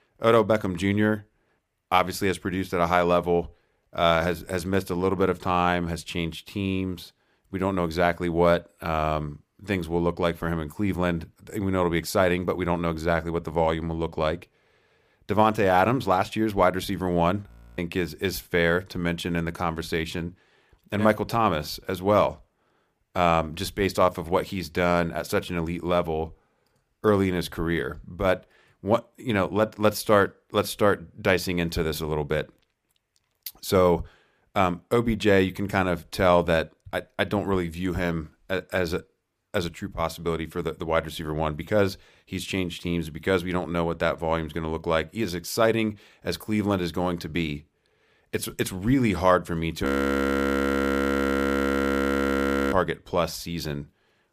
odo beckham jr. obviously has produced at a high level uh, has, has missed a little bit of time has changed teams. we don't know exactly what um, things will look like for him in cleveland we know it'll be exciting but we don't know exactly what the volume will look like devonte adams last year's wide receiver one think is, is fair to mention in the conversation and yeah. michael thomas as well. Um, just based off of what he's done at such an elite level early in his career, but what you know, let let's start let's start dicing into this a little bit. So, um, OBJ, you can kind of tell that I, I don't really view him as a as a true possibility for the, the wide receiver one because he's changed teams because we don't know what that volume is going to look like. He is exciting as Cleveland is going to be. It's it's really hard for me to Target plus season